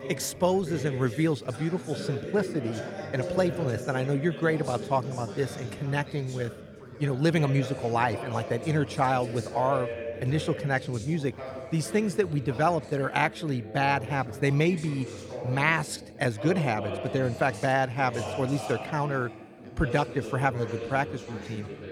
Exposes and reveals a beautiful simplicity and a playfulness that I know you're great about talking about this and connecting with, you know, living a musical life and like that inner child with our initial connection with music. These things that we develop that are actually bad habits, they may be masked as good habits, but they're in fact bad habits, or at least they're counterproductive for having a good practice routine.